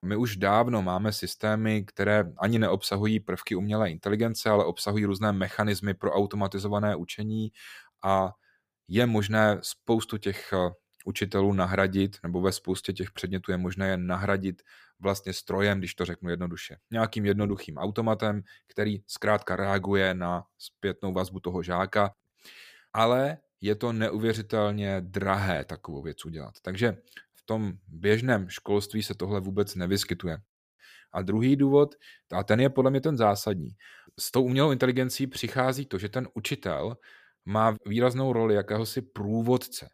My už dávno máme systémy, které ani neobsahují prvky umělé inteligence, ale obsahují různé mechanismy pro automatizované učení a je možné spoustu těch učitelů nahradit, nebo ve spoustě těch předmětů je možné je nahradit vlastně strojem, když to řeknu jednoduše, nějakým jednoduchým automatem, který zkrátka reaguje na zpětnou vazbu toho žáka. Ale je to neuvěřitelně drahé takovou věc udělat. Takže v tom běžném školství se tohle vůbec nevyskytuje. A druhý důvod, a ten je podle mě ten zásadní, s tou umělou inteligencí přichází to, že ten učitel má výraznou roli jakéhosi průvodce.